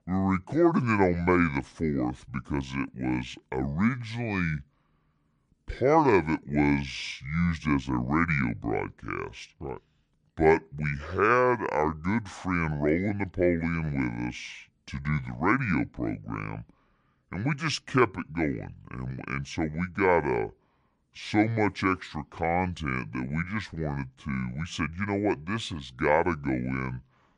we were recording it on May the 4th because it was originally part of it was used as a radio broadcast, right. But we had our good friend Roland Napoleon with us to do the radio program, and we just kept it going. And, and so we got a, so much extra content that we just wanted to, we said, you know what, this has got to go in